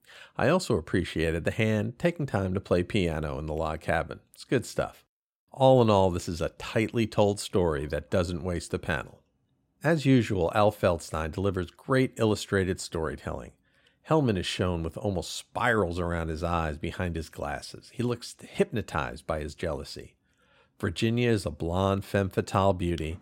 i also appreciated the hand taking time to play piano in the log cabin it's good stuff. all in all this is a tightly told story that doesn't waste a panel as usual al feldstein delivers great illustrated storytelling hellman is shown with almost spirals around his eyes behind his glasses he looks hypnotized by his jealousy virginia is a blonde femme fatale beauty